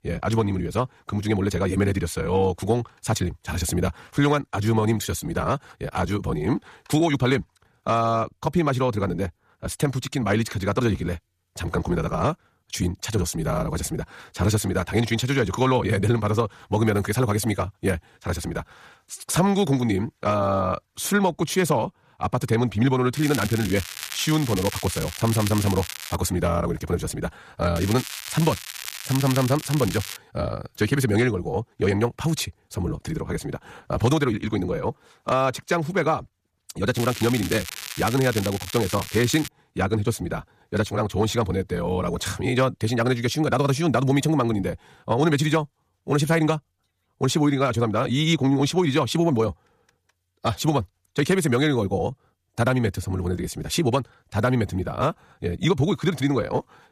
예, 아주버님을 위해서, 근무 중에 몰래 제가 예매를 해드렸어요. 9047님, 잘하셨습니다. 훌륭한 아주머님 주셨습니다 예, 아주버님. 9568님, 아, 커피 마시러 들어갔는데, 아, 스탬프 치킨 마일리지 카즈가 떨어져 있길래, 잠깐 고민하다가, 주인 찾아줬습니다. 라고 하셨습니다. 잘하셨습니다. 당연히 주인 찾아줘야죠. 그걸로, 예, 낼름 받아서 먹으면 그게 살러 가겠습니까? 예, 잘하셨습니다. 3909님, 아, 술 먹고 취해서 아파트 대문 비밀번호를 틀리는 남편을 위해 쉬운 번호로 바꿨어요. 3333으로. 바꿨습니다. 라고 이렇게 보내주셨습니다. 아, 이 분은 3번. 33333번이죠. 아, 저희 KBS에 명예를 걸고 여행용 파우치 선물로 드리도록 하겠습니다. 아, 번호대로 일, 읽고 있는 거예요. 아, 직장 후배가 여자친구랑 기념일인데 야근해야 된다고 걱정해서 대신 야근해줬습니다. 여자친구랑 좋은 시간 보냈대요. 라고 참, 이제 대신 야근해주기가 쉬운가. 나도 가다 쉬운, 나도 몸이 천근만근인데. 어, 오늘 며칠이죠? 오늘 14일인가? 오늘 15일인가? 아, 죄송합니다. 2206, 오늘 15일이죠? 15번 뭐요? 아, 15번. 저희 KBS에 명예를 걸고, 다다미 매트 선물로 보내드리겠습니다. 15번, 다다미 매트입니다. 예, 이거 보고 그대로 드리는 거예요. 어?